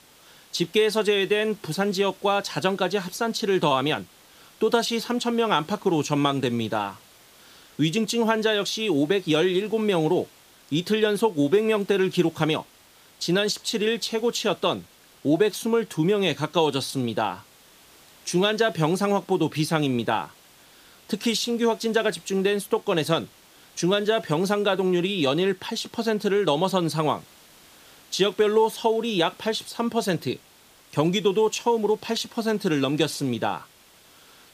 집계에서 제외된 부산 지역과 자정까지 합산치를 더하면 또다시 3천명 안팎으로 전망됩니다. 위증증 환자 역시 517명으로 이틀 연속 500명대를 기록하며 지난 17일 최고치였던 522명에 가까워졌습니다. 중환자 병상 확보도 비상입니다. 특히 신규 확진자가 집중된 수도권에선 중환자 병상 가동률이 연일 80%를 넘어선 상황. 지역별로 서울이 약 83%, 경기도도 처음으로 80%를 넘겼습니다.